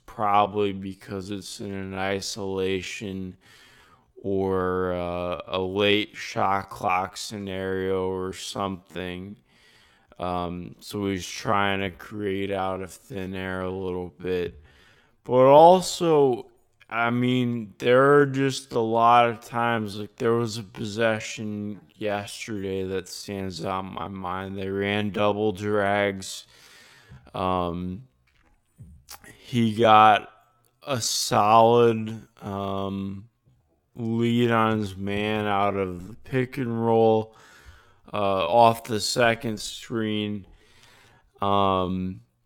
probably because it's in an isolation or uh, a late shot clock scenario or something. Um, so he's trying to create out of thin air a little bit. But also, I mean, there are just a lot of times, like, there was a possession yesterday that stands out in my mind. They ran double drags. Um, he got a solid um, lead on his man out of the pick and roll uh, off the second screen. Um,